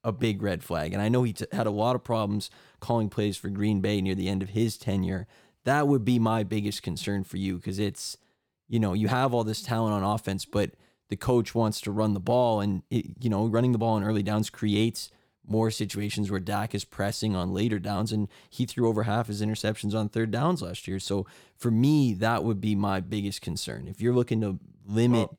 a big red flag. And I know he t- had a lot of problems calling plays for Green Bay near the end of his tenure. That would be my biggest concern for you because it's, you know, you have all this talent on offense, but the coach wants to run the ball. And, it, you know, running the ball in early downs creates more situations where Dak is pressing on later downs. And he threw over half his interceptions on third downs last year. So for me, that would be my biggest concern. If you're looking to limit